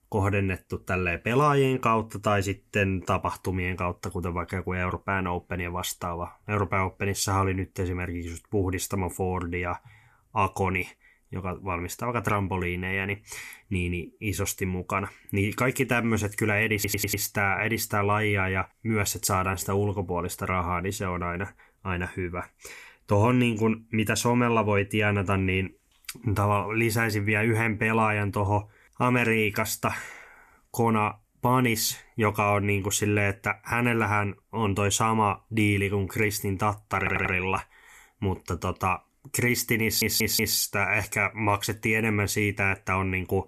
kohdennettu tälleen pelaajien kautta tai sitten tapahtumien kautta, kuten vaikka joku Euroopan Open ja vastaava. Euroopan Openissa oli nyt esimerkiksi puhdistama Fordia ja Akoni, joka valmistaa vaikka trampoliineja, niin, niin, niin isosti mukana. Niin kaikki tämmöiset kyllä edistää, edistää lajia ja myös, että saadaan sitä ulkopuolista rahaa, niin se on aina, aina hyvä. Tuohon niin mitä somella voi tienata, niin lisäisin vielä yhden pelaajan toho Amerikasta, Kona Panis, joka on niin kuin silleen, että hänellähän on toi sama diili kuin Kristin Tattarilla, mutta tota, Kristinistä ehkä maksettiin enemmän siitä, että on niin